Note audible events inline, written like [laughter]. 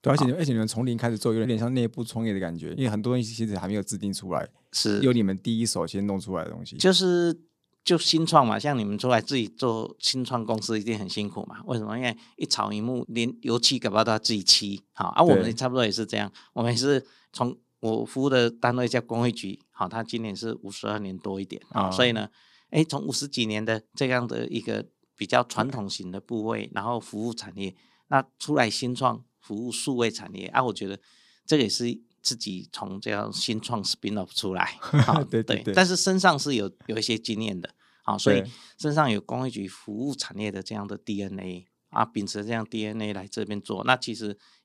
而且你们而且你们从零开始做，有点像内部创业的感觉，因为很多东西其实还没有制定出来，是由你们第一手先弄出来的东西。就是就新创嘛，像你们出来自己做新创公司一定很辛苦嘛？为什么？因为一草一木连油漆搞不到自己漆，好、哦，啊我们差不多也是这样，我们是从。我服务的单位叫工会局，好、哦，他今年是五十二年多一点啊、哦嗯，所以呢，哎，从五十几年的这样的一个比较传统型的部位、嗯，然后服务产业，那出来新创服务数位产业，啊，我觉得这也是自己从这样新创 spin off 出来，啊 [laughs]、哦，对, [laughs] 对,对对，但是身上是有有一些经验的，啊、哦，所以身上有工会局服务产业的这样的 DNA。啊，秉持这样 DNA 来这边做，那其实